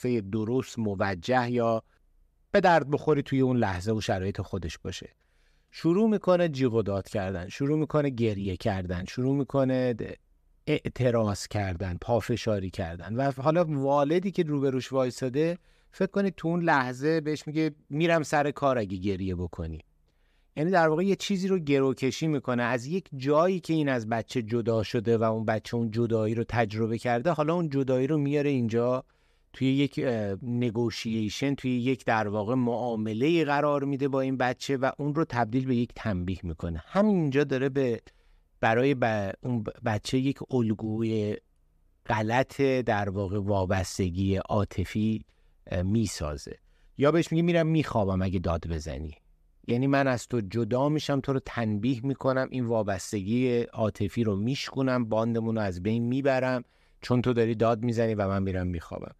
درست موجه یا به درد بخوری توی اون لحظه و شرایط خودش باشه شروع میکنه جیغ و داد کردن شروع میکنه گریه کردن شروع میکنه اعتراض کردن پافشاری کردن و حالا والدی که روبروش وایساده فکر کنید تو اون لحظه بهش میگه میرم سر کار اگه گریه بکنی یعنی در واقع یه چیزی رو گروکشی میکنه از یک جایی که این از بچه جدا شده و اون بچه اون جدایی رو تجربه کرده حالا اون جدایی رو میاره اینجا توی یک نگوشیشن توی یک در واقع معامله قرار میده با این بچه و اون رو تبدیل به یک تنبیه میکنه هم اینجا داره به برای ب... اون ب... بچه یک الگوی غلط در واقع وابستگی عاطفی میسازه یا بهش میگه میرم میخوابم اگه داد بزنی یعنی من از تو جدا میشم تو رو تنبیه میکنم این وابستگی عاطفی رو میشکنم باندمون رو از بین میبرم چون تو داری داد میزنی و من میرم میخوابم